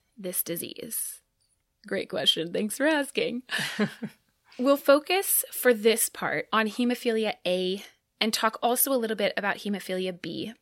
this disease. Great question. Thanks for asking. we'll focus for this part on hemophilia A and talk also a little bit about hemophilia B